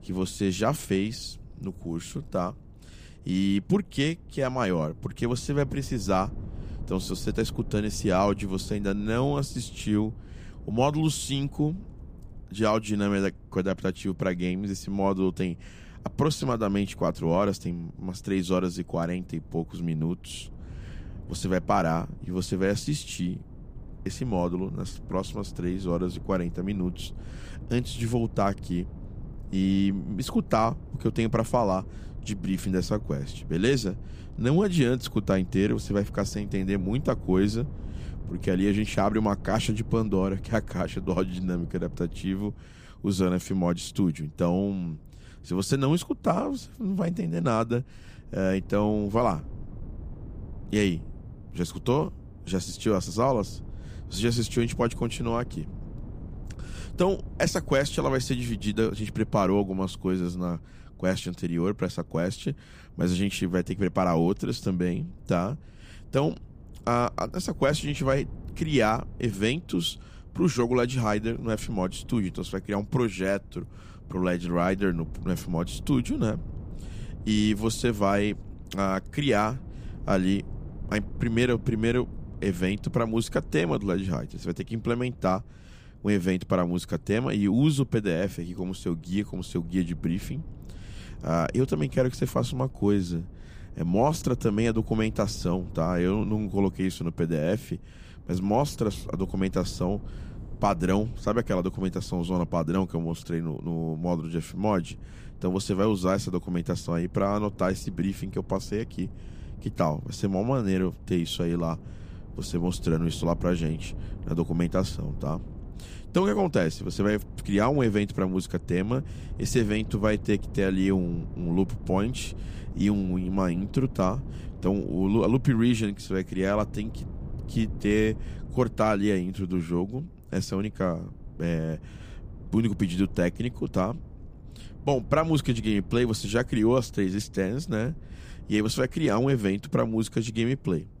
que você já fez no curso, tá? E por que que é a maior? Porque você vai precisar. Então, se você está escutando esse áudio você ainda não assistiu, o módulo 5 de áudio dinâmica adaptativo para games. Esse módulo tem. Aproximadamente 4 horas, tem umas 3 horas e 40 e poucos minutos. Você vai parar e você vai assistir esse módulo nas próximas 3 horas e 40 minutos, antes de voltar aqui e escutar o que eu tenho para falar de briefing dessa Quest, beleza? Não adianta escutar inteiro, você vai ficar sem entender muita coisa, porque ali a gente abre uma caixa de Pandora, que é a caixa do audio dinâmico adaptativo usando a Studio. Então. Se você não escutar, você não vai entender nada. Uh, então, vá lá. E aí? Já escutou? Já assistiu a essas aulas? Você já assistiu, a gente pode continuar aqui. Então, essa quest ela vai ser dividida. A gente preparou algumas coisas na quest anterior para essa quest, mas a gente vai ter que preparar outras também. Tá? Então, a, a, nessa quest a gente vai criar eventos pro jogo Led Rider no Fmod Studio. Então você vai criar um projeto para o Led Rider no, no Fmod Studio, né? E você vai uh, criar ali o a, a, a primeiro a primeira evento para música tema do Led Rider. Você vai ter que implementar um evento para música tema e usa o PDF aqui como seu guia, como seu guia de briefing. Uh, eu também quero que você faça uma coisa. É, mostra também a documentação, tá? Eu não coloquei isso no PDF, mas mostra a documentação padrão. Sabe aquela documentação zona padrão que eu mostrei no, no módulo de Fmod? Então você vai usar essa documentação aí para anotar esse briefing que eu passei aqui. Que tal? Vai ser uma maneira ter isso aí lá, você mostrando isso lá pra gente na documentação, tá? então o que acontece você vai criar um evento para música tema esse evento vai ter que ter ali um, um loop point e um uma intro tá então o, a loop region que você vai criar ela tem que, que ter cortar ali a intro do jogo essa é a única é único pedido técnico tá bom para música de gameplay você já criou as três stands, né e aí você vai criar um evento para música de gameplay